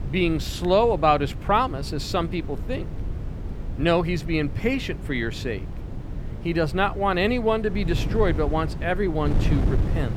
being slow about his promise as some people think. No, he's being patient for your sake. He does not want anyone to be destroyed, but wants everyone to